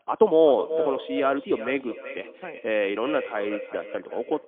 後もこの CRT をめぐって、うんはいえー、いろんな対立であったりとか起こ